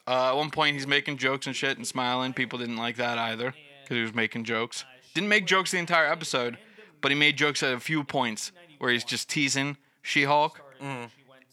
at one point he's making jokes and shit and smiling. People didn't like that either cuz he was making jokes. Didn't make jokes the entire episode, but he made jokes at a few points where he's just teasing She-Hulk. Mm.